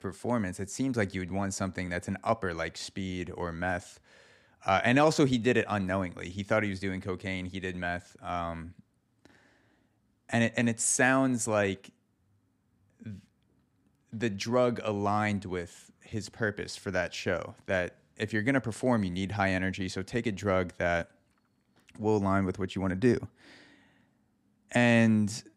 it seems like you'd want something that's an upper, like speed or meth. Uh, and also, he did it unknowingly. He thought he was doing cocaine. He did meth, um, and it, and it sounds like. The drug aligned with his purpose for that show. That if you're going to perform, you need high energy. So take a drug that will align with what you want to do. And